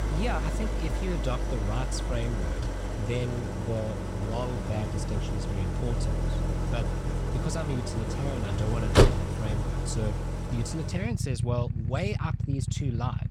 Yeah, I think if you adopt the rights framework, then the wrong bad distinction is very important. But because I'm a utilitarian, I don't want to adopt that framework. So, the utilitarian says, well, weigh up these two